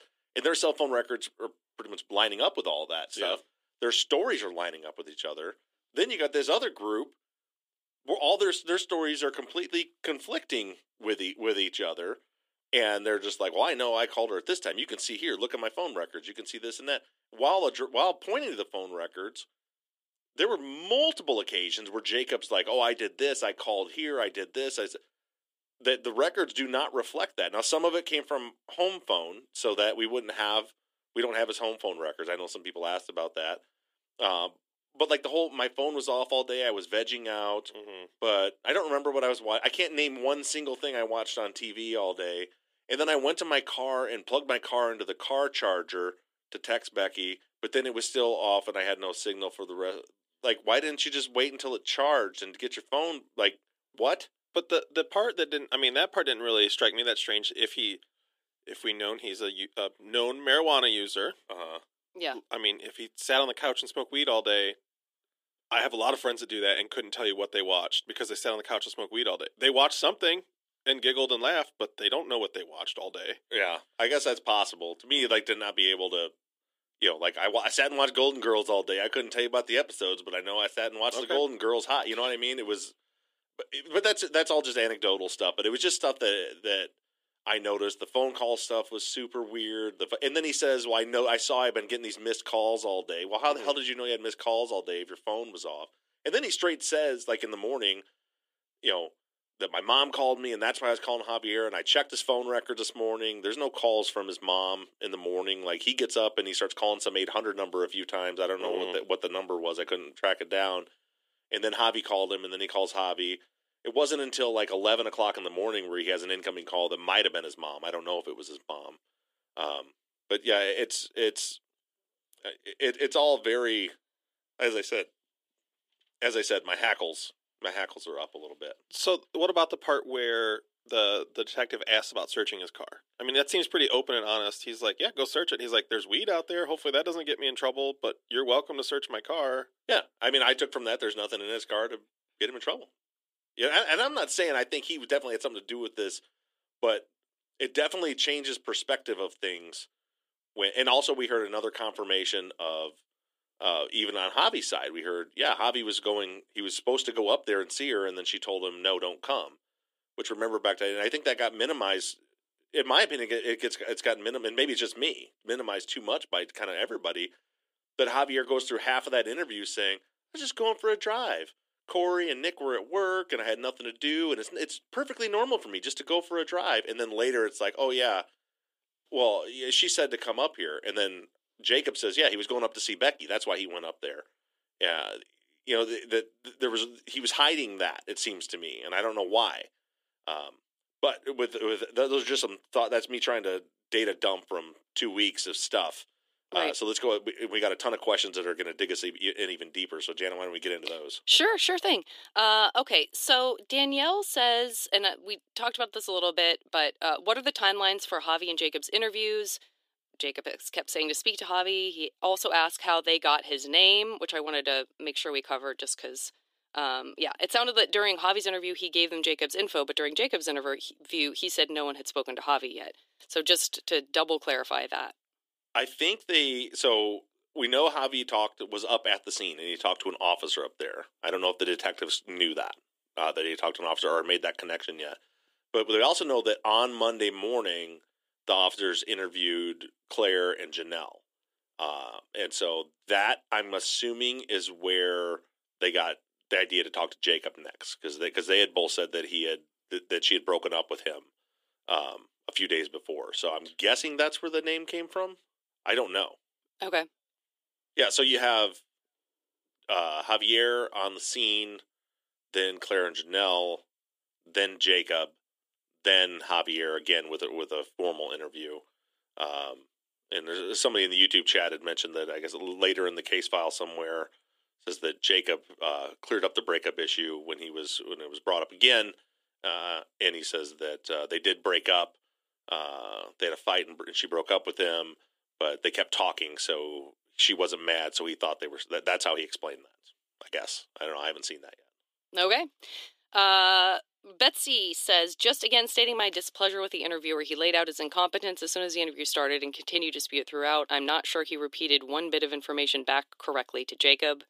and their cell phone records are pretty much lining up with all that stuff. Yeah. Their stories are lining up with each other. Then you got this other group, where all their their stories are completely conflicting with e- with each other. And they're just like, well, I know I called her at this time. You can see here, look at my phone records. You can see this and that. While a, while pointing to the phone records. There were multiple occasions where Jacob's like, "Oh, I did this. I called here. I did this." I said, that the records do not reflect that. Now, some of it came from home phone, so that we wouldn't have, we don't have his home phone records. I know some people asked about that, um, but like the whole, my phone was off all day. I was vegging out, mm-hmm. but I don't remember what I was. Watch- I can't name one single thing I watched on TV all day. And then I went to my car and plugged my car into the car charger to text Becky, but then it was still off, and I had no signal for the rest. Like, why didn't you just wait until it charged and get your phone? Like, what? But the the part that didn't, I mean, that part didn't really strike me that strange. If he, if we known he's a, a known marijuana user, uh huh. Yeah. I mean, if he sat on the couch and smoked weed all day, I have a lot of friends that do that and couldn't tell you what they watched because they sat on the couch and smoked weed all day. They watched something and giggled and laughed, but they don't know what they watched all day. Yeah. I guess that's possible. To me, like, to not be able to, you know, like I, I sat and watched Golden Girls all day. I couldn't tell you about the episodes, but I know I sat and watched okay. the Golden Girls. Hot, you know what I mean? It was, but, but that's that's all just anecdotal stuff. But it was just stuff that that I noticed. The phone call stuff was super weird. The, and then he says, "Well, I know I saw I've been getting these missed calls all day. Well, how mm-hmm. the hell did you know you had missed calls all day if your phone was off?" And then he straight says, "Like in the morning, you know." that my mom called me and that's why i was calling javier and i checked his phone records this morning there's no calls from his mom in the morning like he gets up and he starts calling some 800 number a few times i don't know mm-hmm. what, the, what the number was i couldn't track it down and then Javi called him and then he calls hobby it wasn't until like 11 o'clock in the morning where he has an incoming call that might have been his mom i don't know if it was his mom Um, but yeah it's it's it, it's all very as i said as i said my hackles my hackles are up a little bit. So what about the part where the the detective asks about searching his car? I mean, that seems pretty open and honest. He's like, Yeah, go search it. He's like, There's weed out there. Hopefully that doesn't get me in trouble, but you're welcome to search my car. Yeah. I mean, I took from that there's nothing in his car to get him in trouble. Yeah, and I'm not saying I think he definitely had something to do with this, but it definitely changes perspective of things when and also we heard another confirmation of uh, even on Javi's side, we heard, yeah, Javi was going, he was supposed to go up there and see her. And then she told him, no, don't come, which remember back then, I think that got minimized. In my opinion, it gets, it's gotten minimized. And maybe it's just me, minimized too much by kind of everybody. But Javier goes through half of that interview saying, I was just going for a drive. Corey and Nick were at work and I had nothing to do. And it's, it's perfectly normal for me just to go for a drive. And then later it's like, oh, yeah, well, she said to come up here. And then, Jacob says, "Yeah, he was going up to see Becky. That's why he went up there. Yeah, uh, you know that the, the, there was he was hiding that. It seems to me, and I don't know why. Um, but with, with those are just some thought. That's me trying to data dump from two weeks of stuff. Uh, right. So let's go. We, we got a ton of questions that are going to dig us in even deeper. So, Janet, why don't we get into those? Sure, sure thing. Uh, okay. So Danielle says, and uh, we talked about this a little bit, but uh, what are the timelines for Javi and Jacob's interviews?" Jacob kept saying to speak to Javi. He also asked how they got his name, which I wanted to make sure we covered, just because. Um, yeah, it sounded that like during Javi's interview, he gave them Jacob's info, but during Jacob's interview, he said no one had spoken to Javi yet. So just to double clarify that, I think they. So we know Javi talked was up at the scene and he talked to an officer up there. I don't know if the detectives knew that uh, that he talked to an officer or made that connection yet, but we also know that on Monday morning. The officers interviewed Claire and Janelle, uh, and so that, I'm assuming, is where they got the idea to talk to Jacob next because they, they had both said that he had – that she had broken up with him um, a few days before. So I'm guessing that's where the name came from. I don't know. Okay. Yeah, so you have uh, Javier on the scene, then Claire and Janelle, then Jacob then javier again with a, with a formal interview um, and there's somebody in the youtube chat had mentioned that i guess later in the case file somewhere says that jacob uh, cleared up the breakup issue when he was when it was brought up again uh, and he says that uh, they did break up uh, they had a fight and she broke up with him but they kept talking so she wasn't mad so he thought they were that, that's how he explained that i guess i don't know i haven't seen that yet okay uh- Betsy says, "Just again stating my displeasure with the interviewer. He laid out his incompetence as soon as the interview started and continued to speak it throughout. I'm not sure he repeated one bit of information back correctly to Jacob.